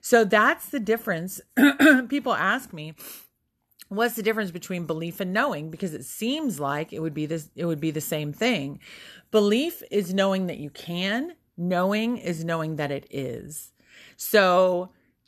so that's the difference people ask me What's the difference between belief and knowing? Because it seems like it would be this, it would be the same thing. Belief is knowing that you can, knowing is knowing that it is. So